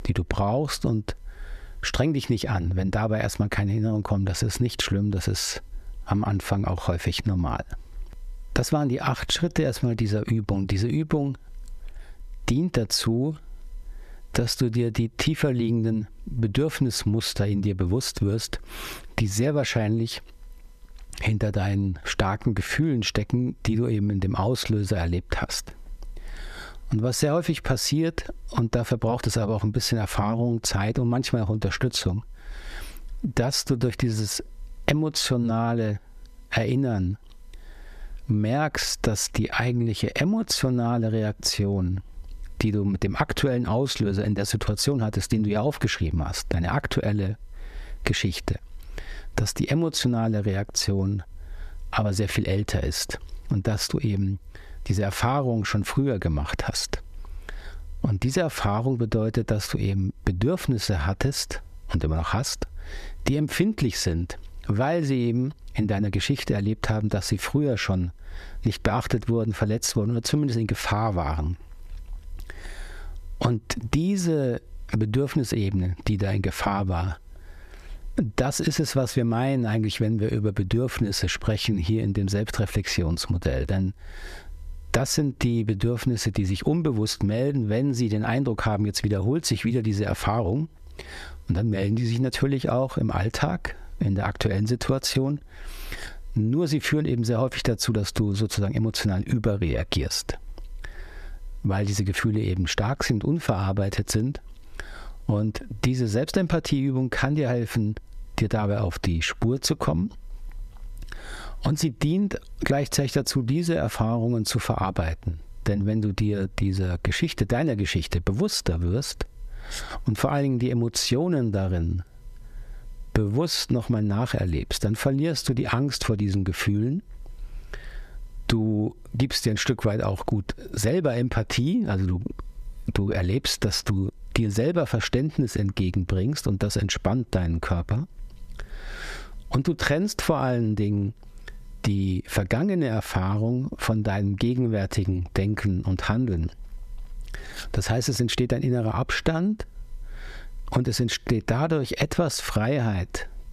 die du brauchst, und streng dich nicht an. Wenn dabei erstmal keine Erinnerung kommen, das ist nicht schlimm. Das ist am Anfang auch häufig normal. Das waren die acht Schritte erstmal dieser Übung. Diese Übung dient dazu, dass du dir die tiefer liegenden Bedürfnismuster in dir bewusst wirst, die sehr wahrscheinlich hinter deinen starken Gefühlen stecken, die du eben in dem Auslöser erlebt hast. Und was sehr häufig passiert, und dafür braucht es aber auch ein bisschen Erfahrung, Zeit und manchmal auch Unterstützung, dass du durch dieses emotionale Erinnern merkst, dass die eigentliche emotionale Reaktion, die du mit dem aktuellen Auslöser in der Situation hattest, den du ja aufgeschrieben hast, deine aktuelle Geschichte, dass die emotionale Reaktion aber sehr viel älter ist und dass du eben diese Erfahrung schon früher gemacht hast. Und diese Erfahrung bedeutet, dass du eben Bedürfnisse hattest und immer noch hast, die empfindlich sind, weil sie eben in deiner Geschichte erlebt haben, dass sie früher schon nicht beachtet wurden, verletzt wurden oder zumindest in Gefahr waren. Und diese Bedürfnisebene, die da in Gefahr war, das ist es, was wir meinen eigentlich, wenn wir über Bedürfnisse sprechen, hier in dem Selbstreflexionsmodell. Denn das sind die Bedürfnisse, die sich unbewusst melden, wenn sie den Eindruck haben, jetzt wiederholt sich wieder diese Erfahrung. Und dann melden die sich natürlich auch im Alltag, in der aktuellen Situation. Nur sie führen eben sehr häufig dazu, dass du sozusagen emotional überreagierst, weil diese Gefühle eben stark sind, unverarbeitet sind. Und diese Selbstempathieübung kann dir helfen, dir dabei auf die Spur zu kommen. Und sie dient auch, gleichzeitig dazu diese Erfahrungen zu verarbeiten. Denn wenn du dir dieser Geschichte, deiner Geschichte bewusster wirst und vor allen Dingen die Emotionen darin bewusst nochmal nacherlebst, dann verlierst du die Angst vor diesen Gefühlen. Du gibst dir ein Stück weit auch gut selber Empathie, also du, du erlebst, dass du dir selber Verständnis entgegenbringst und das entspannt deinen Körper. Und du trennst vor allen Dingen die vergangene Erfahrung von deinem gegenwärtigen Denken und Handeln. Das heißt, es entsteht ein innerer Abstand und es entsteht dadurch etwas Freiheit,